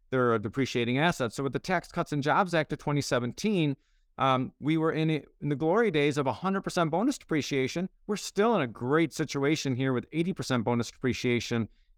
they're a depreciating asset. So, with the Tax Cuts and Jobs Act of 2017, um, we were in, a, in the glory days of 100% bonus depreciation. We're still in a great situation here with 80% bonus depreciation here in